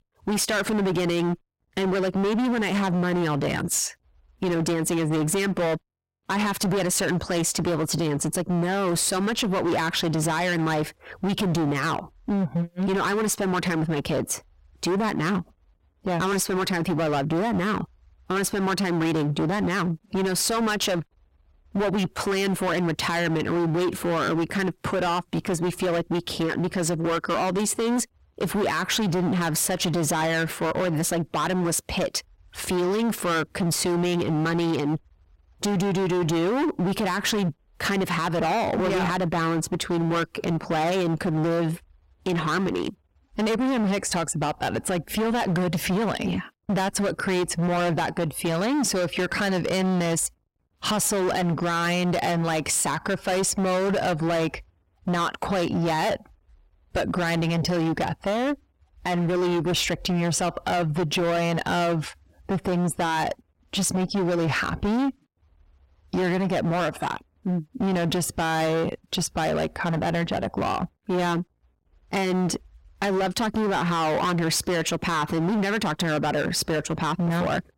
we start from the beginning and we're like, maybe when I have money, I'll dance. You know, dancing as the example. I have to be at a certain place to be able to dance. It's like, no, so much of what we actually desire in life, we can do now. Mm-hmm. You know, I want to spend more time with my kids. Do that now. Yeah. I want to spend more time with people I love. Do that now. I want to spend more time reading. Do that now. You know, so much of, what we plan for in retirement, or we wait for, or we kind of put off because we feel like we can't because of work, or all these things. If we actually didn't have such a desire for, or this like bottomless pit feeling for consuming and money and do, do, do, do, do, we could actually kind of have it all where yeah. we had a balance between work and play and could live in harmony. And Abraham Hicks talks about that. It's like, feel that good feeling. Yeah. That's what creates more of that good feeling. So if you're kind of in this, Hustle and grind and like sacrifice mode of like not quite yet, but grinding until you get there and really restricting yourself of the joy and of the things that just make you really happy. You're going to get more of that, mm-hmm. you know, just by just by like kind of energetic law. Yeah. And I love talking about how on her spiritual path, and we've never talked to her about her spiritual path no. before.